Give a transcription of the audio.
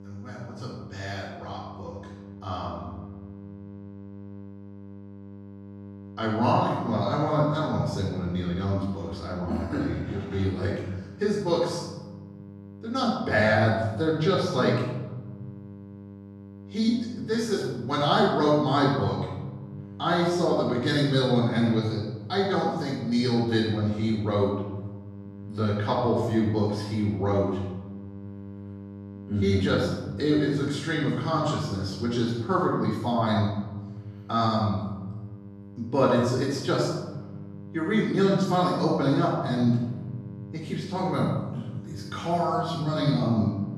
and when, what's a bad rock book um ironically well i wanna I don't wanna say one of Neil Young's books ironically would be like his books they're not bad, they're just like he this is when I wrote my book, I saw the beginning, middle, and end with it. I don't think Neil did when he wrote the couple few books he wrote mm-hmm. he just it, it's extreme of consciousness which is perfectly fine um but it's it's just you're is finally opening up and he keeps talking about these cars running on